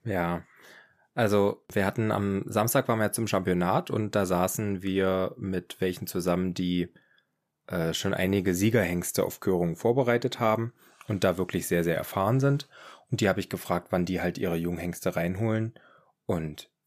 Ja. Also wir hatten am Samstag waren wir zum Championat und da saßen wir mit welchen zusammen, die äh, schon einige Siegerhengste auf Körung vorbereitet haben und da wirklich sehr, sehr erfahren sind. Und die habe ich gefragt, wann die halt ihre Junghengste reinholen und